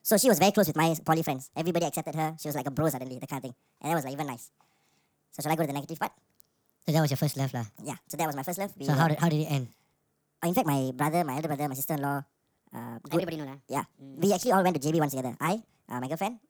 So she was very close with my poly friends. Everybody accepted her. She was like a bro, suddenly, the kind of thing. And that was like even nice. So, shall I go to the negative part? So, that was your first love, la? Yeah. So, that was my first love. We so, were, how, did, how did it end? In fact, my brother, my elder brother, my sister-in-law. Uh, like good, everybody know lah. Yeah, mm. we actually all went to JB once together. I, uh, my girlfriend,